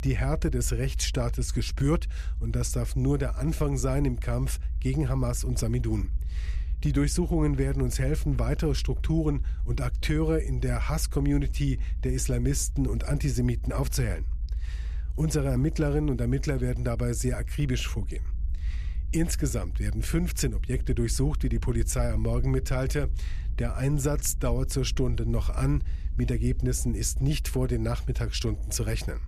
die Härte des Rechtsstaates gespürt und das darf nur der Anfang sein im Kampf gegen Hamas und Samidun. Die Durchsuchungen werden uns helfen, weitere Strukturen und Akteure in der Hass-Community der Islamisten und Antisemiten aufzuhellen. Unsere Ermittlerinnen und Ermittler werden dabei sehr akribisch vorgehen. Insgesamt werden 15 Objekte durchsucht, wie die Polizei am Morgen mitteilte. Der Einsatz dauert zur Stunde noch an. Mit Ergebnissen ist nicht vor den Nachmittagsstunden zu rechnen.